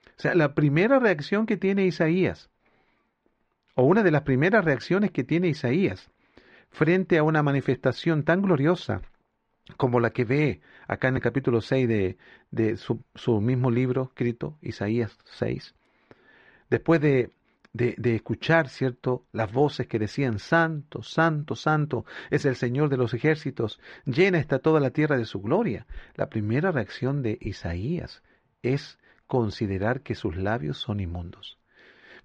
sea, la primera reacción que tiene Isaías. O una de las primeras reacciones que tiene Isaías frente a una manifestación tan gloriosa como la que ve acá en el capítulo 6 de, de su, su mismo libro escrito, Isaías 6, después de, de, de escuchar ¿cierto? las voces que decían, Santo, Santo, Santo es el Señor de los ejércitos, llena está toda la tierra de su gloria, la primera reacción de Isaías es considerar que sus labios son inmundos.